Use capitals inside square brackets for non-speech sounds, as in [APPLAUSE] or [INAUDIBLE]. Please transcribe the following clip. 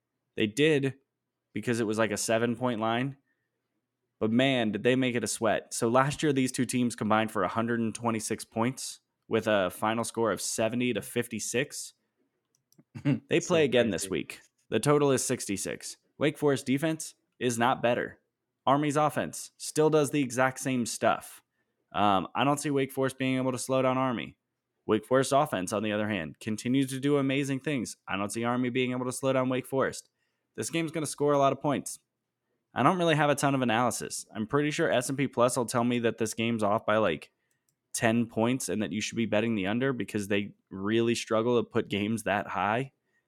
They did because it was like a 7 point line. But man, did they make it a sweat. So last year these two teams combined for 126 points with a final score of 70 to 56. They play [LAUGHS] so again this week. The total is 66. Wake Forest defense is not better. Army's offense still does the exact same stuff. Um, I don't see Wake Forest being able to slow down Army. Wake Forest's offense, on the other hand, continues to do amazing things. I don't see Army being able to slow down Wake Forest. This game's going to score a lot of points. I don't really have a ton of analysis. I'm pretty sure S&P Plus will tell me that this game's off by like 10 points and that you should be betting the under because they really struggle to put games that high.